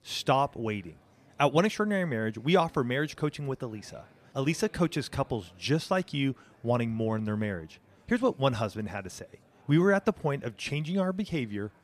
Stop waiting. At One Extraordinary Marriage, we offer marriage coaching with Elisa. Elisa coaches couples just like you wanting more in their marriage. Here's what one husband had to say We were at the point of changing our behavior